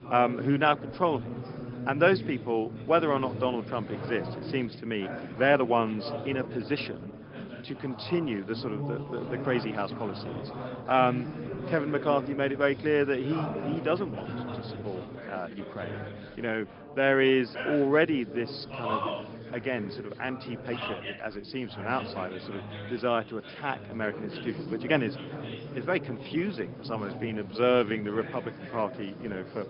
um, who now control him. And those people, whether or not Donald Trump exists, it seems to me they're the ones in a position to continue the sort of the, the, the crazy house policies. Um, Kevin McCarthy made it very clear that he he doesn't want to support uh, Ukraine. You know, there is already this kind of, again, sort of anti-patriot, as it seems to an outsider, sort of desire to attack American institutions, which again is. It's very confusing for someone who's been observing the Republican Party, you know, for,